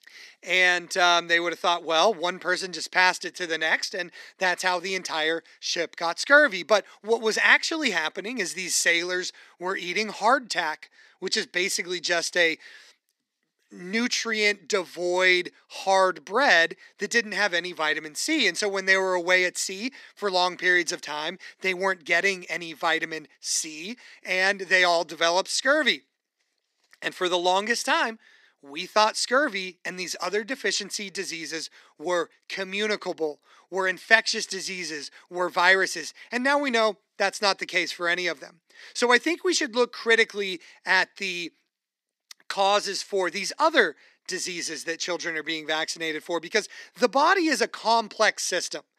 and um, they would have thought, well, one person just passed it to the next, and that's how the entire ship got scurvy. But what was actually happening is these sailors were eating hardtack, which is basically just a nutrient devoid, hard bread that didn't have any vitamin C. And so when they were away at sea for long periods of time, they weren't getting any vitamin C, and they all developed scurvy. And for the longest time, we thought scurvy and these other deficiency diseases were communicable, were infectious diseases, were viruses. And now we know that's not the case for any of them. So I think we should look critically at the causes for these other diseases that children are being vaccinated for because the body is a complex system.